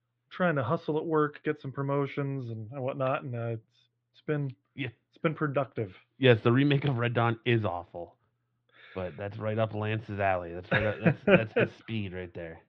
trying to hustle at work, get some promotions and whatnot, and uh, it's it's been yeah. it's been productive. Yes, the remake of Red Dawn is awful, but that's right up Lance's alley. That's right up, that's that's the speed right there.